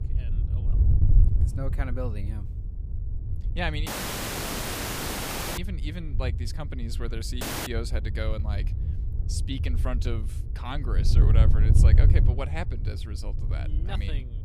and oh well. There's no accountability, yeah. Yeah, I mean even even like these companies where their CEOs had to go and like speak in front of Congress or whatever and it's like, "Okay, but what happened as a result of that?" Nothing.